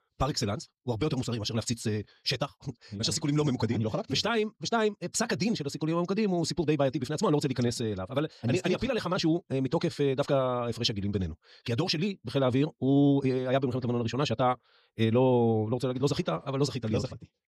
פר אקסלנס. הוא הרבה יותר מוסרי מאשר להפציץ שטח, מאשר סיכולים לא ממוקדים. אני לא חלקתי. ושתיים, פסק הדין של הסיכולים הממוקדים הוא סיפור די בעייתי בפני עצמו, אני לא רוצה להיכנס אליו. אבל אני אפיל עליך משהו מתוקף דווקא הפרש הגילים בינינו. כי הדור שלי בחיל האוויר, הוא היה במלחמת לבנון הראשונה, שאתה, לא רוצה להגיד לא זכית, אבל לא זכית להיות לא זכיתי.